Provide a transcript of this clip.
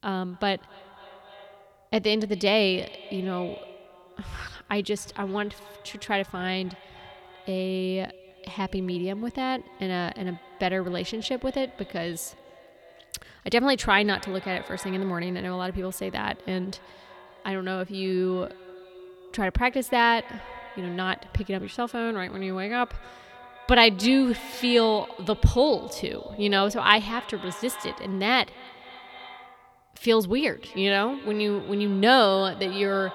um, but at the end of the day you know I just I want to try to find a happy medium with that and a and a better relationship with it because I definitely try not to look at it first thing in the morning. I know a lot of people say that, and I don't know if you try to practice that, you know, not picking up your cell phone right when you wake up. But I do feel the pull to, you know, so I have to resist it, and that feels weird, you know, when you when you know that you're